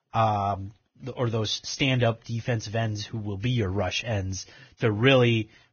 um, or those stand up defensive ends who will be your rush ends to really